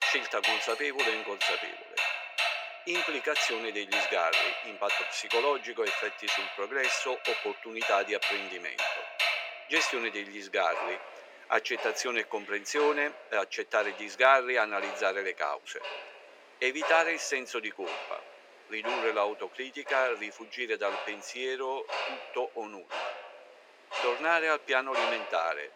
scelta consapevole o inconsapevole, implicazione degli sgarri, impatto psicologico, effetti sul progresso, opportunità di apprendimento, gestione degli sgarri, accettazione e comprensione, accettare gli sgarri, analizzare le cause. Evitare il senso di colpa, ridurre l'autocritica, rifugire dal pensiero, tutto o nulla. Tornare al piano alimentare,